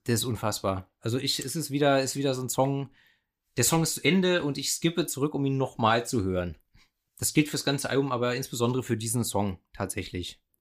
Der ist unfassbar. Also, ich, ist es wieder, ist wieder so ein Song. Der Song ist zu Ende und ich skippe zurück, um ihn nochmal zu hören. Das gilt fürs ganze Album, aber insbesondere für diesen Song tatsächlich.